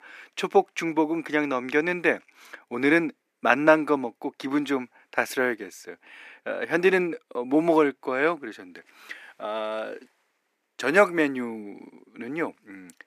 초복, 중복은 그냥 넘겼는데, 오늘은 맛난거 먹고 기분 좀 다스려야겠어요. 어, 현디는 어, 뭐 먹을 거예요? 그러셨는데, 아, 저녁 메뉴는요, 음,